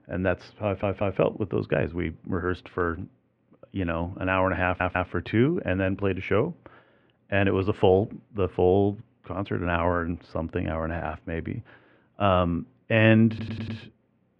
and that's how I felt with those guys. We rehearsed for you know an hour and a half or two and then played a show and it was a full the full concert an hour and something hour and a half maybe um, and